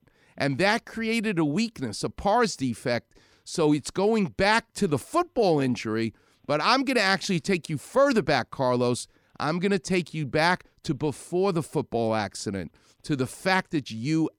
and that created a weakness, a pars defect. So it's going back to the football injury, but I'm going to actually take you further back, Carlos. I'm going to take you back to before the football accident, to the fact that you